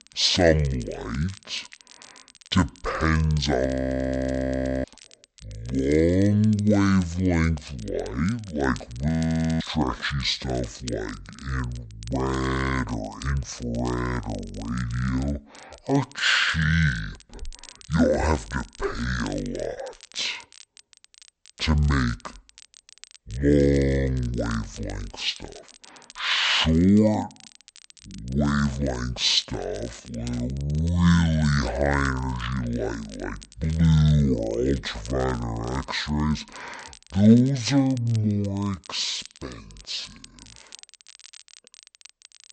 some light depends on wavelength. Long wavelength light, like really stretchy stuff like in red or infrared or radio, are cheap. You don't have to pay a lot to make long wavelength stuff. Short wavelength stuff, like really high energy light like blue or ultraviolet or x rays, those are more expensive.